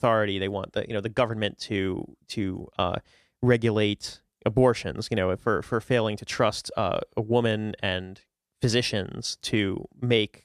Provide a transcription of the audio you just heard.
they want the you know the government to to uh, regulate abortions you know for for failing to trust uh, a woman and physicians to make